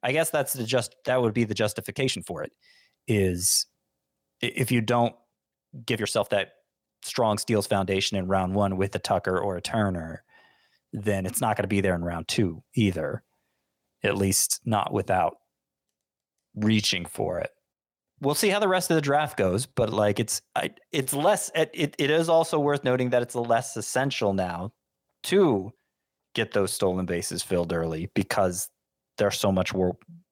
I guess that's the just that would be the justification for it. Is if you don't give yourself that strong steals foundation in round one with a Tucker or a Turner, then it's not going to be there in round two either. At least not without reaching for it. We'll See how the rest of the draft goes, but like it's, I, it's less. It, it, it is also worth noting that it's less essential now to get those stolen bases filled early because they're so much